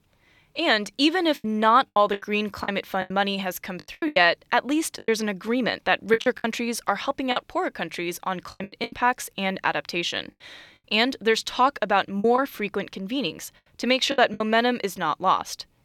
And even if not all the Green Climate Fund money has come through yet, at least there's an agreement that richer countries are helping out poorer countries on climate impacts and adaptation. And there's talk about more frequent convenings to make sure that momentum is not lost.